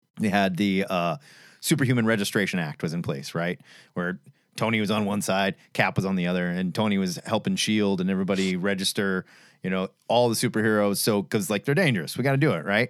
They had the uh, superhuman registration act was in place right where tony was on one side cap was on the other and tony was helping shield and everybody register you know all the superheroes so because like they're dangerous we gotta do it